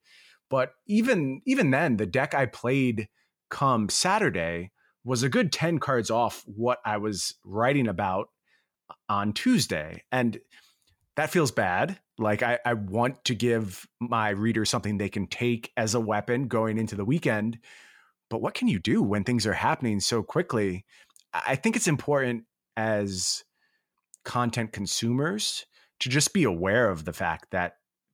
But even even then, the deck I played come Saturday was a good 10 cards off what I was writing about on Tuesday. and that feels bad. like I, I want to give my readers something they can take as a weapon going into the weekend. But what can you do when things are happening so quickly? I think it's important as content consumers to just be aware of the fact that